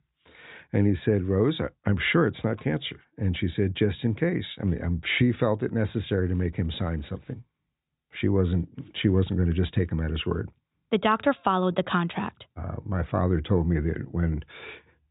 And he said, Rose, I'm sure it's not cancer." And she said, "Just in case." I mean, she felt it necessary to make him sign something. She wasn't she wasn't going to just take him at his word. The doctor followed the contract. Uh, my father told me that when,